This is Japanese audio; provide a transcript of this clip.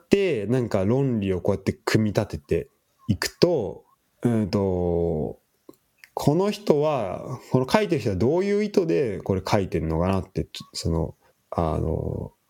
てなんか論理をこうやって組み立てていくと、うん、とこの人は、この書いてる人はどういう意図でこれ書いてるのかなって、その、あの